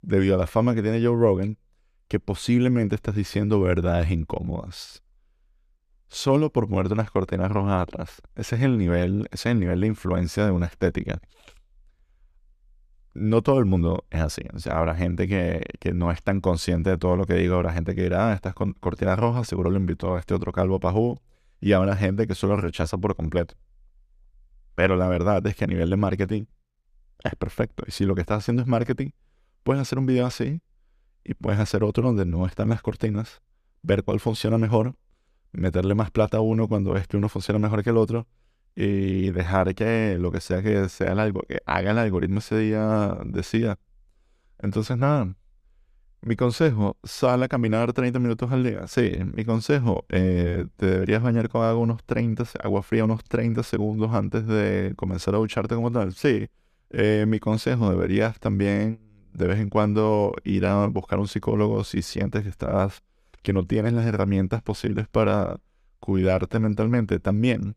debido a la fama que tiene Joe Rogan, que posiblemente estás diciendo verdades incómodas. Solo por muerte unas cortinas rojas atrás. Ese es, el nivel, ese es el nivel de influencia de una estética. No todo el mundo es así, o sea, habrá gente que, que no es tan consciente de todo lo que digo, habrá gente que dirá, ah, estas es Cortina Roja, seguro lo invitó a este otro calvo pajú, y habrá gente que solo lo rechaza por completo. Pero la verdad es que a nivel de marketing, es perfecto. Y si lo que estás haciendo es marketing, puedes hacer un video así, y puedes hacer otro donde no están las cortinas, ver cuál funciona mejor, meterle más plata a uno cuando ves que uno funciona mejor que el otro, ...y dejar que lo que sea que sea el alg- ...que haga el algoritmo ese día... ...decida... ...entonces nada... ...mi consejo, sal a caminar 30 minutos al día... ...sí, mi consejo... Eh, ...te deberías bañar con agua, unos 30, agua fría unos 30 segundos... ...antes de comenzar a ducharte como tal... ...sí... Eh, ...mi consejo, deberías también... ...de vez en cuando ir a buscar un psicólogo... ...si sientes que estás... ...que no tienes las herramientas posibles para... ...cuidarte mentalmente, también...